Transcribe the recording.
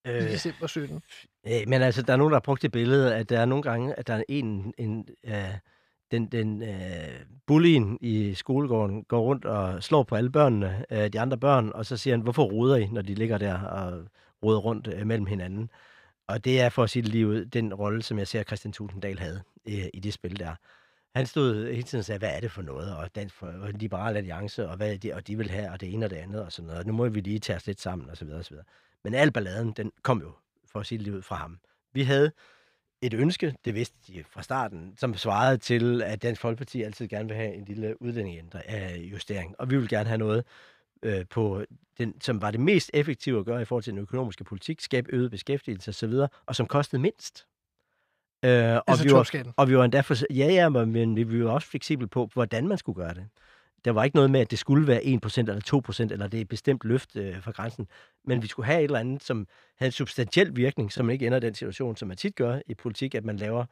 i øh, december 17? Øh, men altså, der er nogen, der har brugt det billede, at der er nogle gange, at der er en, en, en øh, den, den, øh, bullen i skolegården, går rundt og slår på alle børnene, øh, de andre børn, og så siger han, hvorfor ruder I, når de ligger der og ruder rundt øh, mellem hinanden? Og det er for at sige det lige ud, den rolle, som jeg ser, Christian Tultendal havde øh, i det spil der. Han stod hele tiden og sagde, hvad er det for noget, og den liberale alliance, og hvad er det, og de vil have, og det ene og det andet, og sådan noget. Og nu må vi lige tage os lidt sammen, og så, videre, og så videre, Men al balladen, den kom jo, for at sige det, det ud fra ham. Vi havde et ønske, det vidste de fra starten, som svarede til, at Dansk Folkeparti altid gerne vil have en lille udlænding af justering. Og vi ville gerne have noget, øh, på den, som var det mest effektive at gøre i forhold til den økonomiske politik, skabe øget beskæftigelse og så videre, og som kostede mindst. Uh, altså og, vi var, og vi var endda... For, ja, ja, men vi, vi var også fleksible på, hvordan man skulle gøre det. Der var ikke noget med, at det skulle være 1% eller 2%, eller det er et bestemt løft uh, fra grænsen. Men vi skulle have et eller andet, som havde en substantiel virkning, som ikke ender den situation, som man tit gør i politik, at man laver